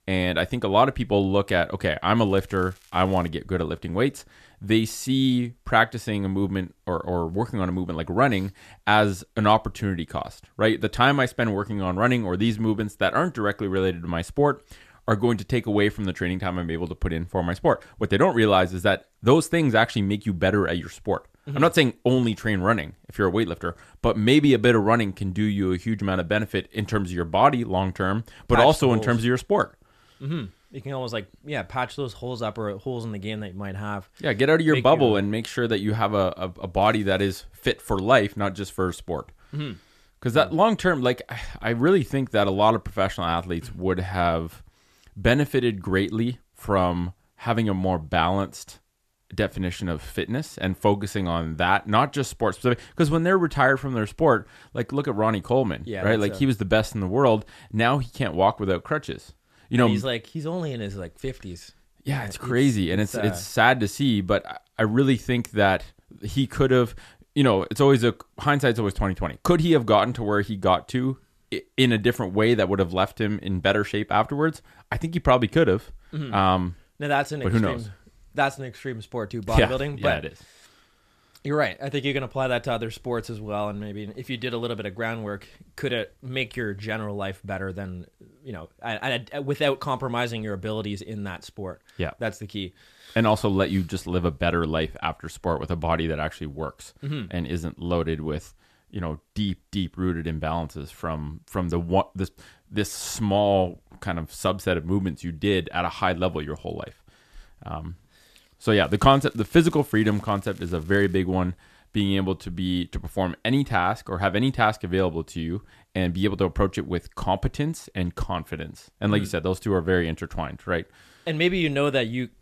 And I think a lot of people look at, okay, I'm a lifter, I wanna get good at lifting weights. They see practicing a movement or, or working on a movement like running as an opportunity cost, right? The time I spend working on running or these movements that aren't directly related to my sport are going to take away from the training time I'm able to put in for my sport. What they don't realize is that those things actually make you better at your sport. I'm not saying only train running if you're a weightlifter, but maybe a bit of running can do you a huge amount of benefit in terms of your body long term, but patch also in terms of your sport. Mm-hmm. You can almost like, yeah, patch those holes up or holes in the game that you might have. Yeah, get out of your make bubble you know, and make sure that you have a, a, a body that is fit for life, not just for a sport. Because mm-hmm. that long term, like, I really think that a lot of professional athletes would have benefited greatly from having a more balanced. Definition of fitness and focusing on that, not just sports Because when they're retired from their sport, like look at Ronnie Coleman, yeah, right? Like a... he was the best in the world. Now he can't walk without crutches. You and know, he's like he's only in his like fifties. Yeah, it's crazy, he's, and it's it's, uh... it's it's sad to see. But I really think that he could have. You know, it's always a hindsight hindsight's always twenty twenty. Could he have gotten to where he got to in a different way that would have left him in better shape afterwards? I think he probably could have. Mm-hmm. Um, now that's an. But extreme... Who knows. That's an extreme sport too, bodybuilding. Yeah, but yeah, it is. You're right. I think you can apply that to other sports as well. And maybe if you did a little bit of groundwork, could it make your general life better than you know, I, I, without compromising your abilities in that sport? Yeah, that's the key. And also let you just live a better life after sport with a body that actually works mm-hmm. and isn't loaded with you know deep, deep rooted imbalances from from the this this small kind of subset of movements you did at a high level your whole life. Um, so yeah the concept the physical freedom concept is a very big one being able to be to perform any task or have any task available to you and be able to approach it with competence and confidence and like mm. you said, those two are very intertwined right and maybe you know that you